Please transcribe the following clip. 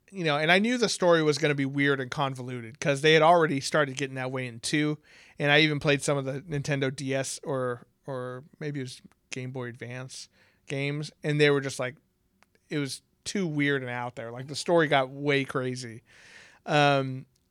you know, and I knew the story was going to be weird and convoluted because they had already started getting that way in two. And I even played some of the Nintendo DS or, or maybe it was Game Boy Advance games. And they were just like, it was too weird and out there. Like the story got way crazy. Um,